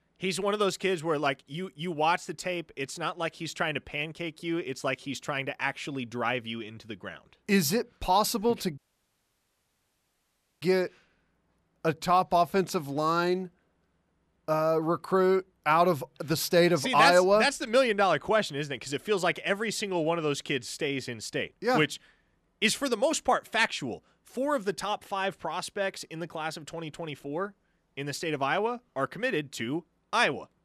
he's one of those kids where, like, you you watch the tape. It's not like he's trying to pancake you. It's like he's trying to actually drive you into the ground. Is it possible to get a top offensive line? Uh, recruit out of the state of See, that's, Iowa. That's the million-dollar question, isn't it? Because it feels like every single one of those kids stays in state, yeah. which is for the most part factual. Four of the top five prospects in the class of 2024 in the state of Iowa are committed to Iowa.